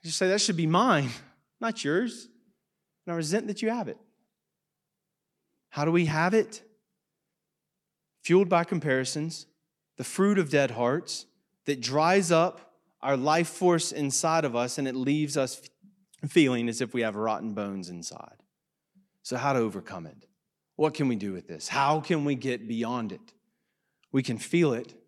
you say that should be mine not yours and I resent that you have it. How do we have it? Fueled by comparisons, the fruit of dead hearts that dries up our life force inside of us and it leaves us feeling as if we have rotten bones inside. So, how to overcome it? What can we do with this? How can we get beyond it? We can feel it,